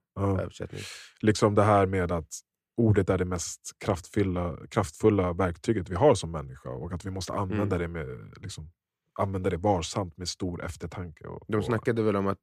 översättning. Liksom Det här med att ordet är det mest kraftfulla, kraftfulla verktyget vi har som människa. Och att vi måste använda mm. det. med... Liksom, Använda det varsamt med stor eftertanke. Och, De och, snackade väl om